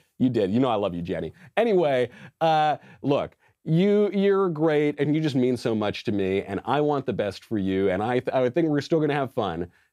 you did you know i love you jenny anyway uh, look you, you're great. And you just mean so much to me and I want the best for you. And I, th- I think we're still going to have fun.